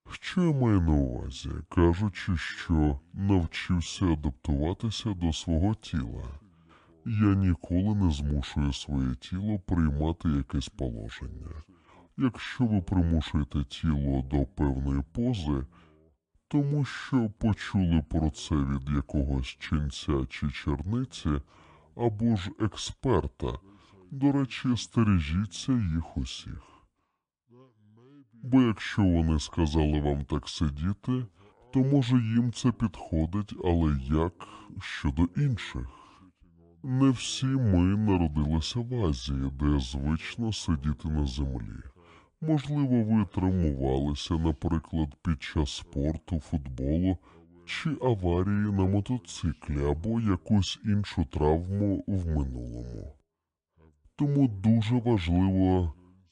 Що я маю на увазі? кажучи, що навчився адаптуватися до свого тіла. Я ніколи не змушую своє тіло приймати якесь положення. Якщо ви примушуєте тіло до певної пози. Тому що почули про це від якогось чинця чи черниці, або ж експерта. До речі, стережіться їх усіх. Бо якщо вони сказали вам так сидіти, то може їм це підходить, але як щодо інших? Не всі ми народилися в Азії, де звично сидіти на землі. Можливо, ви травмувалися, наприклад, під час спорту, футболу, чи аварії на мотоциклі або якусь іншу травму в минулому. Тому дуже важливо.